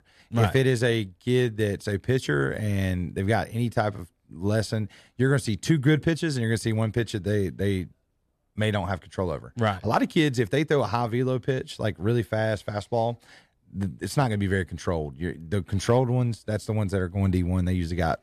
Right. If it is a kid that's a pitcher and they've got any type of lesson, you're going to see two good pitches and you're going to see one pitch that they they may don't have control over. Right. A lot of kids, if they throw a high velo pitch, like really fast fastball. It's not going to be very controlled. You're, the controlled ones, that's the ones that are going D1. They usually got,